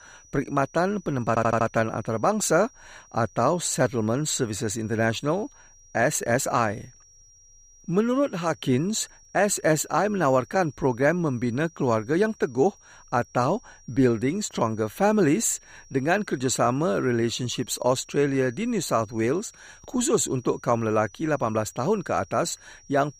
perkhidmatan penempatan antarabangsa atau Settlement Services International, SSI. Menurut Harkins, SSI menawarkan program membina keluarga yang teguh atau Building Stronger Families dengan kerjasama Relationships Australia di New South Wales khusus untuk kaum lelaki 18 tahun ke atas yang